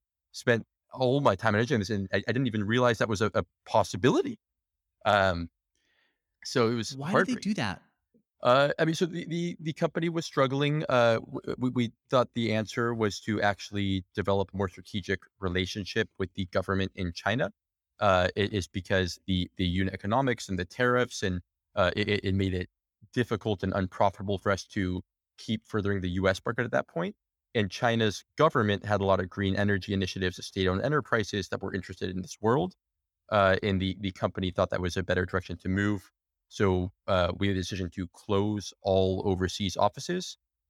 spent all my time in engineering this and I, I didn't even realize that was a, a possibility. Um, so it was why hard did they do that? Uh, I mean, so the the, the company was struggling. Uh, we, we thought the answer was to actually develop a more strategic relationship with the government in China. Uh, it is because the, the unit economics and the tariffs and uh, it, it made it difficult and unprofitable for us to keep furthering the US market at that point. And China's government had a lot of green energy initiatives, of state-owned enterprises that were interested in this world. Uh, and the the company thought that was a better direction to move. So uh, we had a decision to close all overseas offices,